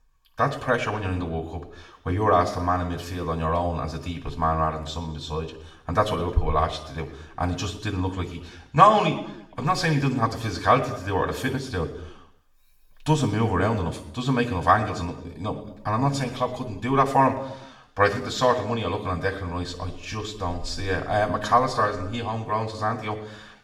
that's pressure when you're in the World Cup where you're asked to man a midfield on your own as a deepest man rather than someone beside you. And that's what Liverpool asked you to do. And it just didn't look like he. Not only. I'm not saying he doesn't have the physicality to do it or the fitness to do it, Doesn't move around enough. Doesn't make enough angles. And you know, and I'm not saying club couldn't do that for him. But I think the sort of money I are looking on Declan Rice, I just don't see it. Um, McAllister, isn't he homegrown? Says Antio.